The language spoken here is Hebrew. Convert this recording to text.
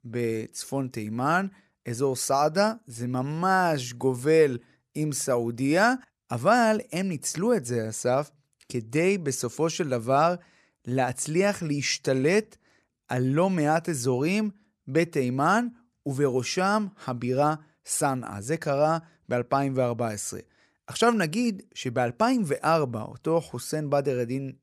בצפון תימן, אזור סעדה. זה ממש גובל עם סעודיה, אבל הם ניצלו את זה, אסף, כדי בסופו של דבר להצליח להשתלט על לא מעט אזורים בתימן. ובראשם הבירה סנאה. זה קרה ב-2014. עכשיו נגיד שב-2004, אותו חוסיין בדר א-דין